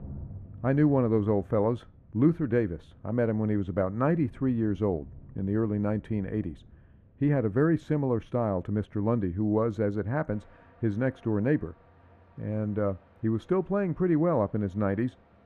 I knew one of those old fellows, Luther Davis. I met him when he was about 93 years old in the early 1980s. He had a very similar style to Mr. Lundy, who was, as it happens, his next door neighbor. And uh, he was still playing pretty well up in his 90s.